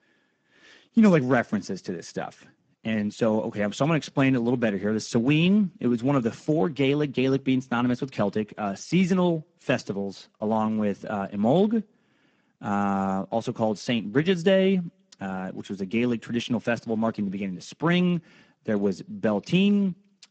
you know, like references to this stuff. And so, okay, so I'm gonna explain it a little better here. The Samhain, it was one of the four Gaelic, Gaelic being synonymous with Celtic, uh, seasonal festivals, along with uh, Imolg, uh, also called St. Bridget's Day, uh, which was a Gaelic traditional festival marking the beginning of spring. There was Beltine,